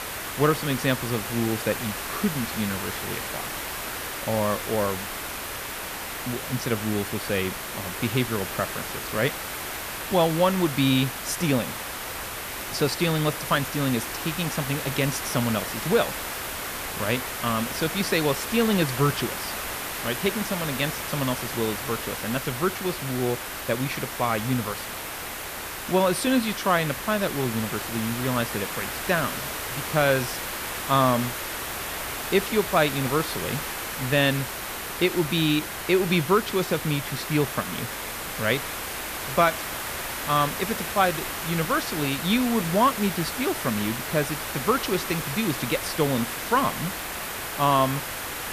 what are some examples of rules that you couldn't universally apply? Or or instead of rules, we'll say uh, behavioral preferences, right? Well, one would be stealing so stealing let's define stealing as taking something against someone else's will right um, so if you say well stealing is virtuous right taking someone against someone else's will is virtuous and that's a virtuous rule that we should apply universally well as soon as you try and apply that rule universally you realize that it breaks down because um, if you apply it universally then it will be it will be virtuous of me to steal from you right but um, if it's applied universally, you would want me to steal from you because it's the virtuous thing to do is to get stolen from, um,